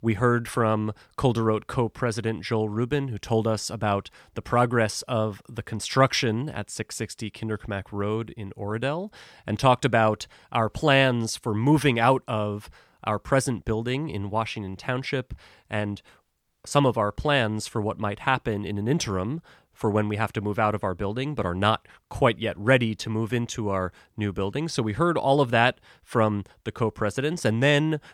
we heard from Colderote co president Joel Rubin, who told us about the progress of the construction at 660 Kinderkamak Road in Oradell, and talked about our plans for moving out of our present building in Washington Township, and some of our plans for what might happen in an interim. For when we have to move out of our building, but are not quite yet ready to move into our new building. So, we heard all of that from the co presidents. And then